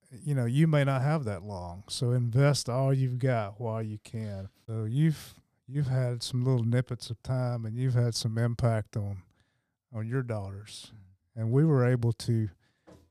Uh, yeah. You know, you may not have that long. So invest all you've got while you can. So you've you've had some little nippets of time, and you've had some impact on on your daughters. And we were able to